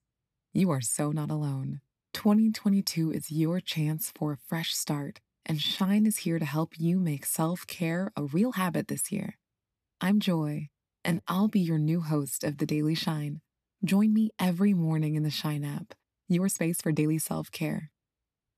you are so not alone. 2022 is your chance for a fresh start, and Shine is here to help you make self-care a real habit this year. I'm Joy, and I'll be your new host of the Daily Shine. Join me every morning in the Shine app, your space for daily self-care.